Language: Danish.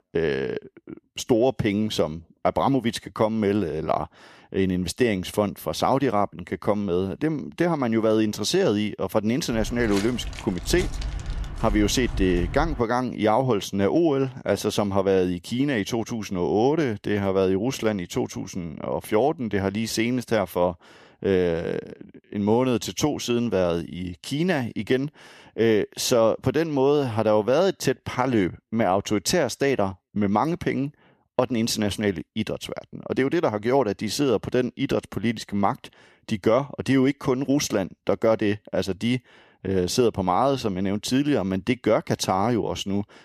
øh, store penge, som Abramovic kan komme med, eller en investeringsfond fra saudi Arabien kan komme med. Det, det, har man jo været interesseret i, og fra den internationale olympiske komité har vi jo set det gang på gang i afholdelsen af OL, altså som har været i Kina i 2008, det har været i Rusland i 2014, det har lige senest her for øh, en måned til to siden været i Kina igen. Øh, så på den måde har der jo været et tæt parløb med autoritære stater med mange penge og den internationale idrætsverden. Og det er jo det, der har gjort, at de sidder på den idrætspolitiske magt, de gør. Og det er jo ikke kun Rusland, der gør det. Altså de sidder på meget, som jeg nævnte tidligere. Men det gør Katar jo også nu.